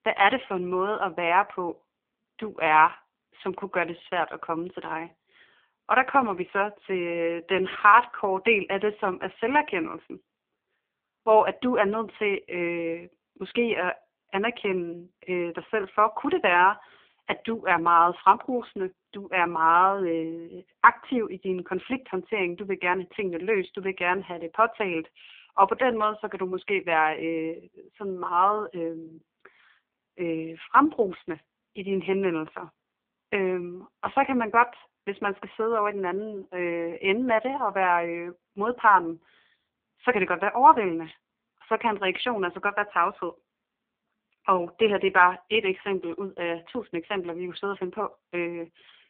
Hvad er det for en måde at være på, du er, som kunne gøre det svært at komme til dig? Og der kommer vi så til den hardcore del af det, som er selverkendelsen. Hvor at du er nødt til øh, måske at anerkende øh, dig selv for, kunne det være, at du er meget frembrusende, du er meget øh, aktiv i din konflikthåndtering, du vil gerne have tingene løst, du vil gerne have det påtalt. Og på den måde, så kan du måske være øh, sådan meget. Øh, Øh, frembrusende i dine henvendelser. Øh, og så kan man godt, hvis man skal sidde over i den anden øh, ende af det, og være øh, modparten, så kan det godt være overvældende, så kan en reaktion altså godt være tavshed. Og det her, det er bare et eksempel ud af tusind eksempler, vi kunne sidde og finde på.